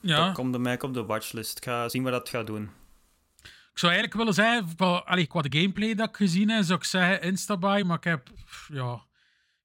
ja. komt de Mac op de watchlist. Ik ga zien wat dat gaat doen. Ik zou eigenlijk willen zeggen, voor, allez, qua de gameplay dat ik gezien heb, zou ik zeggen Insta-Buy, maar ik heb, ja,